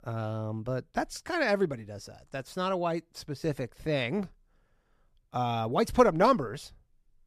but that's kind of everybody does that. That's not a white specific thing. Uh, whites put up numbers.